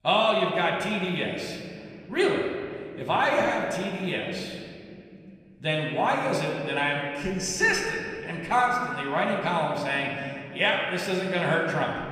Oh, you've got TDS. Really, if I have TDS, then why is it that I'm consistently and constantly writing columns saying, yeah, this isn't going to hurt Trump?